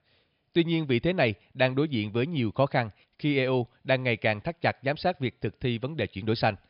Tuy nhiên vị thế này đang đối diện với nhiều khó khăn khi EU đang ngày càng thắt chặt giám sát việc thực thi vấn đề chuyển đổi xanh,